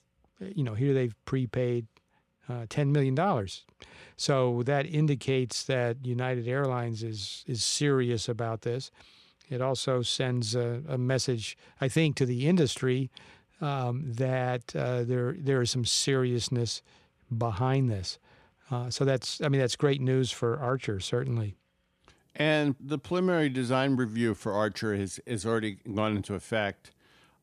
You know, here they've prepaid uh, ten million dollars, so that indicates that United Airlines is is serious about this. It also sends a, a message, I think, to the industry um, that uh, there there is some seriousness behind this. Uh, so that's, I mean, that's great news for Archer, certainly. And the preliminary design review for Archer has, has already gone into effect.